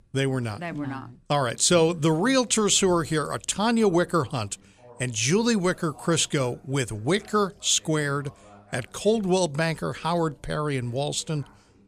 They were not. They were not. All right, so the realtors who are here are Tanya Wicker Hunt and Julie Wicker Crisco with Wicker Squared. At Coldwell Banker, Howard Perry in Walston.